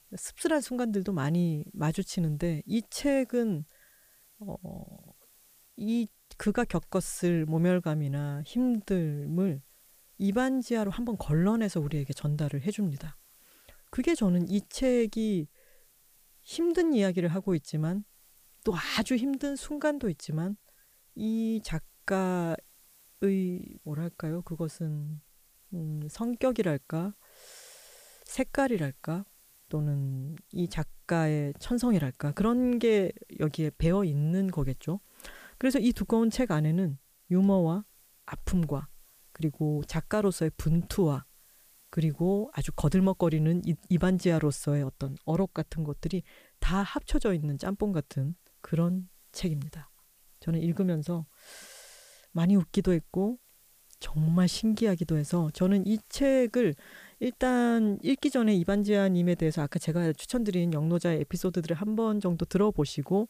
씁쓸한 순간들도 많이 마주치는데, 이 책은, 어, 이, 그가 겪었을 모멸감이나 힘듦을 이반지하로 한번 걸러내서 우리에게 전달을 해줍니다. 그게 저는 이 책이 힘든 이야기를 하고 있지만, 또 아주 힘든 순간도 있지만, 이 작가의, 뭐랄까요, 그것은, 음, 성격이랄까? 색깔이랄까? 또는 이 작가의 천성이랄까? 그런 게 여기에 배어 있는 거겠죠? 그래서 이 두꺼운 책 안에는 유머와 아픔과 그리고 작가로서의 분투와 그리고 아주 거들먹거리는 이반지아로서의 어떤 어록 같은 것들이 다 합쳐져 있는 짬뽕 같은 그런 책입니다. 저는 읽으면서 많이 웃기도 했고, 정말 신기하기도 해서 저는 이 책을 일단 읽기 전에 이반지아님에 대해서 아까 제가 추천드린 영노자의 에피소드들을 한번 정도 들어보시고